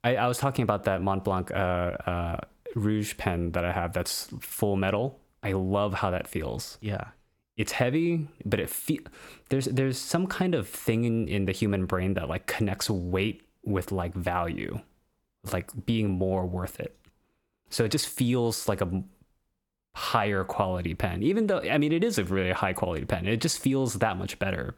I, I was talking about that Mont Blanc uh, uh, Rouge pen that I have that's full metal. I love how that feels. Yeah. It's heavy, but it feel there's there's some kind of thing in, in the human brain that like connects weight with like value, like being more worth it. So it just feels like a higher quality pen. Even though I mean it is a really high quality pen. It just feels that much better